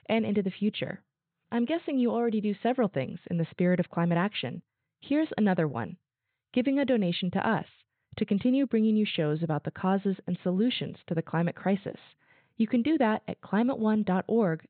and into the future i'm guessing you already do several things in the spirit of climate action here's another one giving a donation to us to continue bringing you shows about the causes and solutions to the climate crisis you can do that at climateone.org